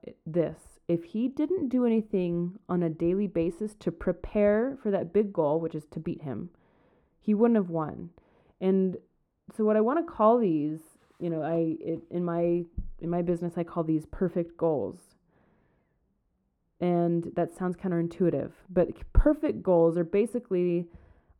this if he didn't do anything on a daily basis to prepare for that big goal, which is to beat him, he wouldn't have won. And so what I want to call these, you know, I it, in my in my business I call these perfect goals, and that sounds counterintuitive. But perfect goals are basically